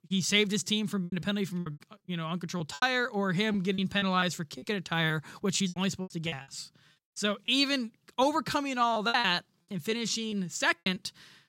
He saved his team from being a penalty from a you know uncontrolled tire, or him getting penalized for kicking a tire, which he's only supposed to gas. So even overcoming all that and finishing second,